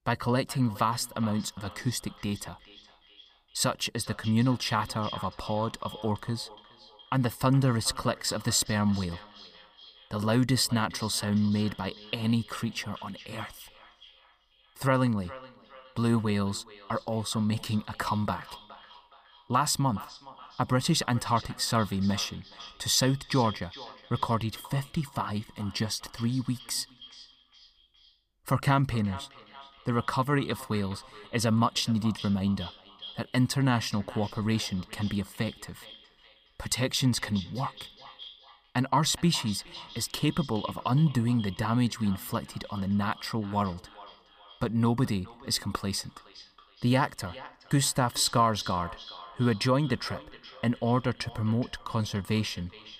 By collecting vast amounts of acoustic data, such as the communal chatter of a pod of orcas and the thunderous clicks of the sperm whale, the loudest natural sound made by any creature on Earth. Thrillingly, blue whales are also making a comeback. Last month, a British Antarctic Survey mission to South Georgia recorded 55 in just three weeks. For campaigners, the recovery of whales is a much-needed reminder that international cooperation can be effective. protections can work. and our species is capable of undoing the damage we inflicted on the natural world. but nobody is complacent. the actor gustav skarsgard, who had joined the trip in order to promote conservation